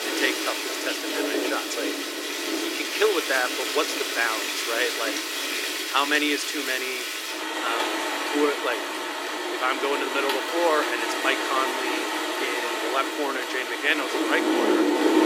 and take tough contested mid range shots. Like he can kill with that but what's the balance right like mm-hmm. how many is too many um who are like if i'm going to the middle of the floor and it's mike conley in the left corner and jaden mcdaniels in the right corner